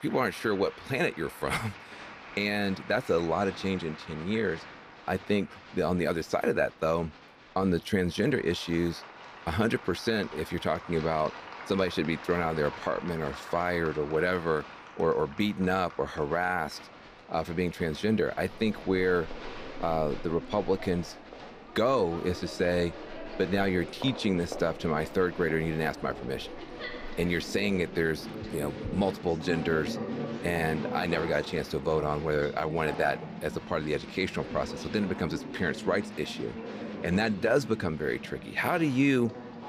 people aren't sure what planet you're from. And that's a lot of change in 10 years. I think the, on the other side of that, though, on the transgender issues, 100% if you're talking about somebody should be thrown out of their apartment or fired or whatever, or, or beaten up or harassed uh, for being transgender, I think where uh, the Republicans go is to say, but now you're teaching this stuff to my third grader and you didn't ask my permission. And you're saying that there's you know multiple genders and i never got a chance to vote on whether i wanted that as a part of the educational process so then it becomes this parents' rights issue and that does become very tricky how do you